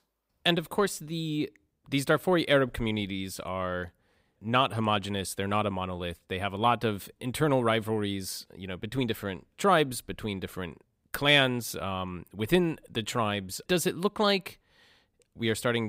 And of course, the these Darfuri Arab communities are not homogenous. They're not a monolith. They have a lot of internal rivalries. You know, between different tribes, between different clans um, within the tribes. Does it look like we are starting